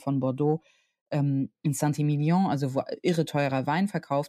von Bordeaux, ähm, in Saint-Emilion, also wo irre teurer Wein